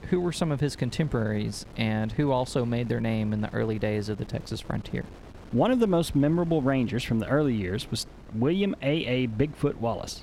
Who were some of his contemporaries, and who also made their name in the early days of the Texas frontier? One of the most memorable rangers from the early years was William A. A. Bigfoot Wallace.